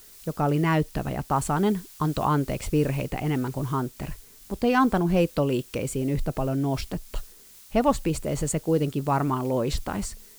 joka oli näyttävä ja tasainen, antoi anteeksi virheitä enemmän kuin Hunter, mutta ei antanut heittoliikkeisiin yhtä paljon nostetta. Hevospisteessä se kuitenkin varmaan loistaisi.